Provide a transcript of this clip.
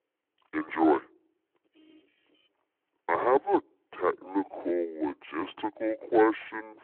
Enjoy. I have a technical logistical question